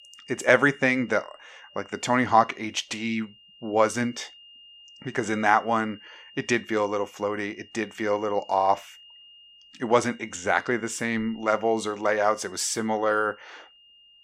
it's everything that like the tony hawk hd wasn't because in that one it did feel a little floaty, it did feel a little off. It wasn't exactly the same levels or layouts, it was similar.